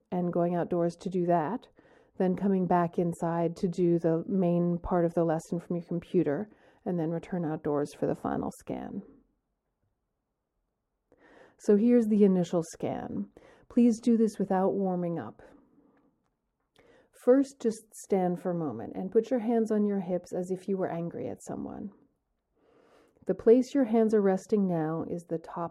and going outdoors to do that, then coming back inside to do the main part of the lesson from your computer, and then return outdoors for the final scan. So here's the initial scan. Please do this without warming up. First, just stand for a moment and put your hands on your hips as if you were angry at someone. The place your hands are resting now is the